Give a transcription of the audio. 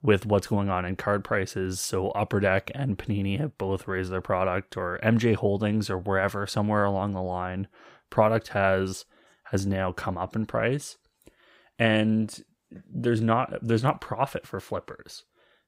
with what's going on in card prices so upper deck and panini have both raised their product or mj holdings or wherever somewhere along the line product has has now come up in price and there's not there's not profit for flippers